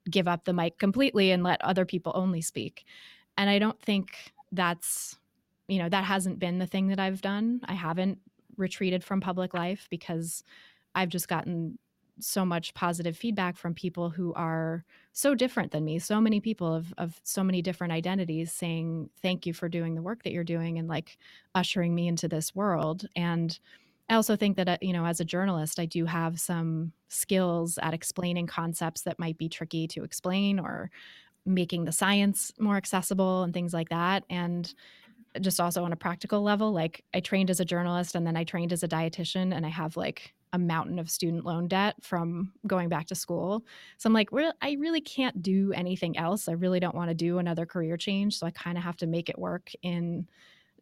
give up the mic completely and let other people only speak. And I don't think that's, you know, that hasn't been the thing that I've done. I haven't retreated from public life because I've just gotten so much positive feedback from people who are so different than me, so many people of of so many different identities saying, thank you for doing the work that you're doing and like ushering me into this world. And I also think that, you know, as a journalist, I do have some skills at explaining concepts that might be tricky to explain or making the science more accessible and things like that. And just also on a practical level, like I trained as a journalist and then I trained as a dietitian and I have like a mountain of student loan debt from going back to school. So I'm like, "Well, I really can't do anything else. I really don't want to do another career change. So I kind of have to make it work in